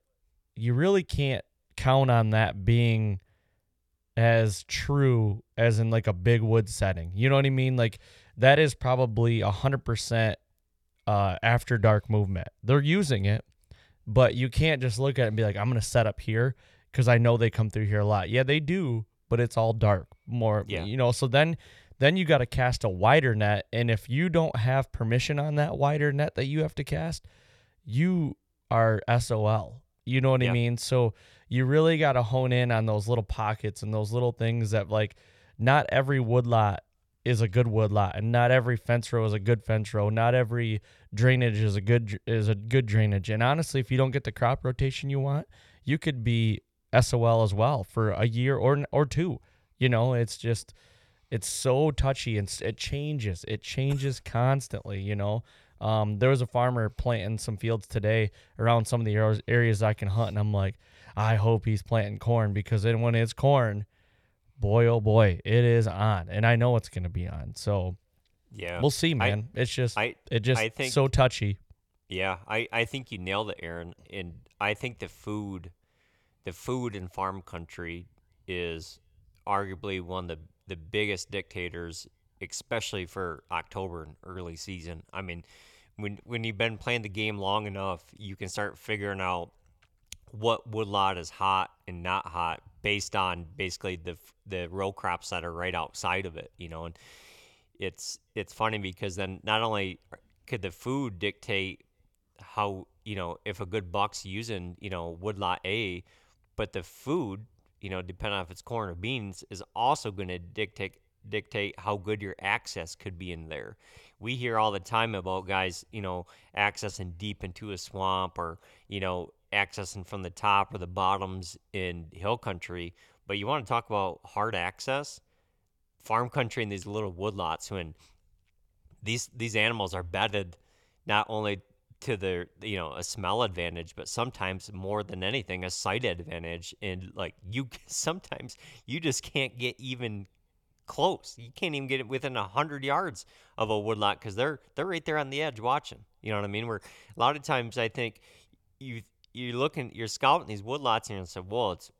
you really can't count on that being as true as in like a big wood setting. You know what I mean? Like that is probably a hundred percent, uh, after dark movement, they're using it, but you can't just look at it and be like, I'm going to set up here because I know they come through here a lot. Yeah, they do, but it's all dark. More yeah. you know, so then then you got to cast a wider net and if you don't have permission on that wider net that you have to cast, you are SOL. You know what yeah. I mean? So you really got to hone in on those little pockets and those little things that like not every woodlot is a good woodlot and not every fence row is a good fence row, not every drainage is a good is a good drainage. And honestly, if you don't get the crop rotation you want, you could be SOL as well for a year or or two, you know, it's just, it's so touchy and it changes, it changes constantly. You know, um, there was a farmer planting some fields today around some of the areas I can hunt. And I'm like, I hope he's planting corn because then when it's corn, boy, oh boy, it is on. And I know it's going to be on. So yeah, we'll see, man. I, it's just, I, it just I think, so touchy. Yeah. I, I think you nailed it, Aaron. And I think the food, the food and farm country is arguably one of the, the biggest dictators, especially for October and early season. I mean, when when you've been playing the game long enough, you can start figuring out what woodlot is hot and not hot based on basically the the row crops that are right outside of it, you know, and it's, it's funny because then not only could the food dictate how, you know, if a good buck's using, you know, woodlot A, but the food, you know, depending on if it's corn or beans, is also gonna dictate dictate how good your access could be in there. We hear all the time about guys, you know, accessing deep into a swamp or you know, accessing from the top or the bottoms in hill country. But you want to talk about hard access, farm country and these little woodlots when these these animals are bedded not only to their, you know, a smell advantage, but sometimes more than anything, a sight advantage. And like you, sometimes you just can't get even close. You can't even get it within a hundred yards of a woodlot because they're they're right there on the edge watching. You know what I mean? Where a lot of times I think you you're looking, you're scouting these woodlots and you said, "Well, it's